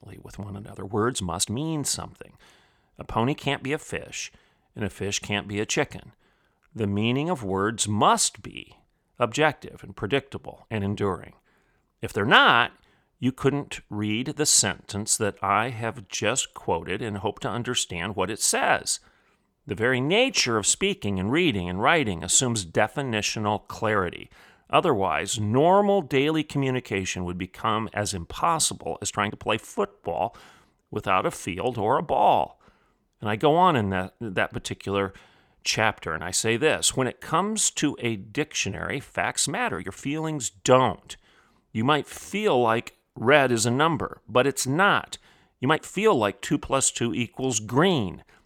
with one another, words must mean something. A pony can't be a fish, and a fish can't be a chicken. The meaning of words must be objective and predictable and enduring. If they're not, you couldn't read the sentence that I have just quoted and hope to understand what it says. The very nature of speaking and reading and writing assumes definitional clarity. Otherwise, normal daily communication would become as impossible as trying to play football without a field or a ball. And I go on in that, that particular chapter and I say this when it comes to a dictionary, facts matter, your feelings don't. You might feel like Red is a number, but it's not. You might feel like 2 plus 2 equals green,